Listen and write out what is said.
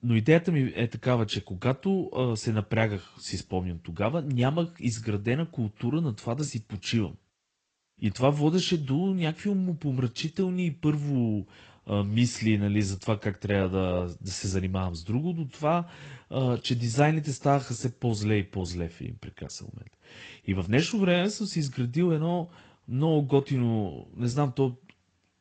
но идеята ми е такава, че когато а, се напрягах, си спомням, тогава, нямах изградена култура на това да си почивам. И това водеше до някакви помрачителни първо мисли, нали, за това как трябва да, да се занимавам с друго, до това, че дизайните ставаха се по-зле и по-зле в един прекрасен момент. И в днешно време съм си изградил едно много готино, не знам, то,